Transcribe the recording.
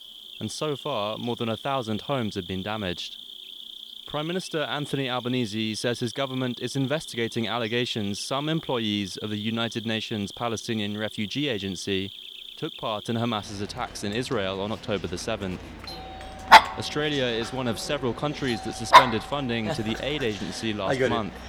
and so far more than a thousand homes have been damaged. Prime Minister Anthony Albanese says his government is investigating allegations some employees of the United Nations Palestinian Refugee Agency took part in Hamas's attacks in Israel on october seventh. Australia is one of several countries that suspended funding to the aid agency last month,